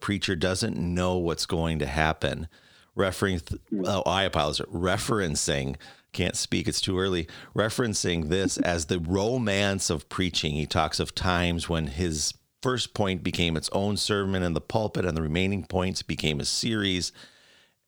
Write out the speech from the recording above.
preacher doesn't know what's going to happen reference mm. oh i apologize referencing can't speak it's too early referencing this as the romance of preaching he talks of times when his First point became its own sermon in the pulpit, and the remaining points became a series.